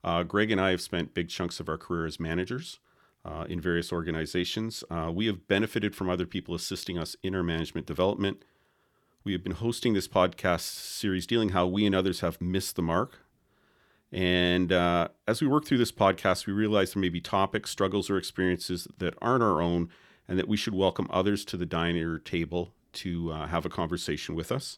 uh, Greg and I have spent big chunks of our career as managers uh, in various organizations. Uh, we have benefited from other people assisting us in our management development. We have been hosting this podcast series dealing how we and others have missed the mark. And uh, as we work through this podcast, we realize there may be topics, struggles, or experiences that aren't our own and that we should welcome others to the diner table to uh, have a conversation with us.